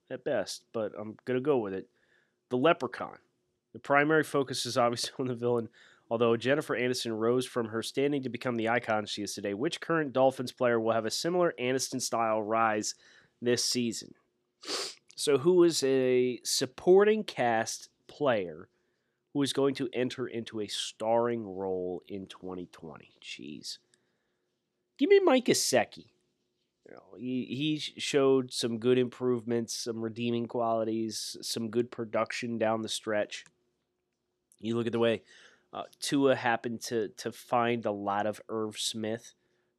at best, but I'm gonna go with it. The Leprechaun. The primary focus is obviously on the villain, although Jennifer Aniston rose from her standing to become the icon she is today. Which current Dolphins player will have a similar Aniston-style rise this season? So, who is a supporting cast player? Who is going to enter into a starring role in 2020? Geez. Give me Mike Gesecki. You know, he, he showed some good improvements, some redeeming qualities, some good production down the stretch. You look at the way uh, Tua happened to, to find a lot of Irv Smith